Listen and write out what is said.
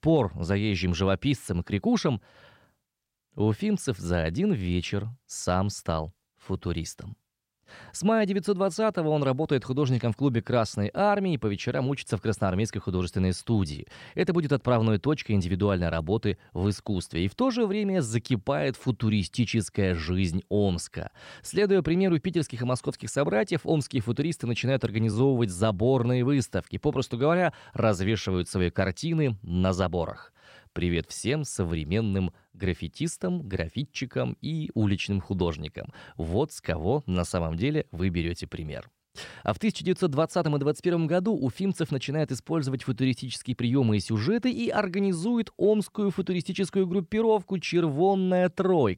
заезжим живописцам и крикушам, Уфимцев за один вечер сам стал футуристом. С мая 920-го он работает художником в клубе Красной Армии и по вечерам учится в Красноармейской художественной студии. Это будет отправной точкой индивидуальной работы в искусстве. И в то же время закипает футуристическая жизнь Омска. Следуя примеру питерских и московских собратьев, омские футуристы начинают организовывать заборные выставки. Попросту говоря, развешивают свои картины на заборах привет всем современным граффитистам, графитчикам и уличным художникам. Вот с кого на самом деле вы берете пример. А в 1920 и 1921 году у фимцев начинают использовать футуристические приемы и сюжеты и организуют омскую футуристическую группировку «Червонная